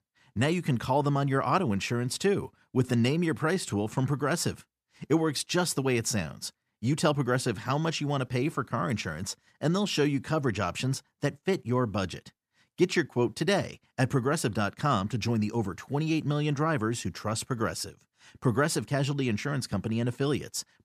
Now you can call them on your auto insurance too with the Name Your Price tool from Progressive. It works just the way it sounds. You tell Progressive how much you want to pay for car insurance, and they'll show you coverage options that fit your budget. Get your quote today at progressive.com to join the over 28 million drivers who trust Progressive. Progressive Casualty Insurance Company and Affiliates.